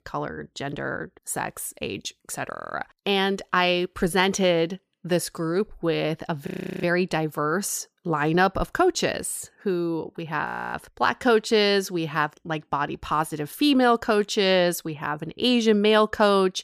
color gender sex age etc and i presented this group with a very diverse Lineup of coaches who we have black coaches, we have like body positive female coaches, we have an Asian male coach,